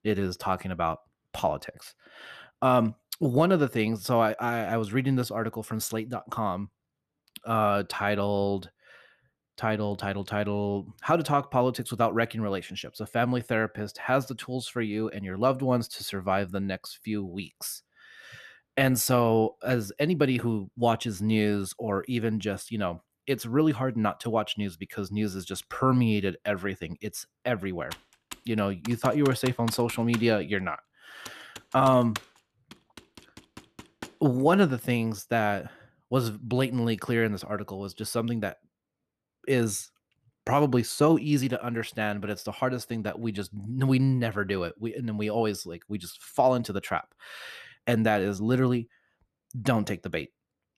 it is talking about politics. Um, one of the things, so I, I, I was reading this article from slate.com, uh, titled title, title, title, how to talk politics without wrecking relationships. A family therapist has the tools for you and your loved ones to survive the next few weeks. And so as anybody who watches news or even just, you know, it's really hard not to watch news because news is just permeated everything. It's everywhere. You know, you thought you were safe on social media, you're not. Um one of the things that was blatantly clear in this article was just something that is probably so easy to understand, but it's the hardest thing that we just we never do it. We and then we always like we just fall into the trap. And that is literally don't take the bait.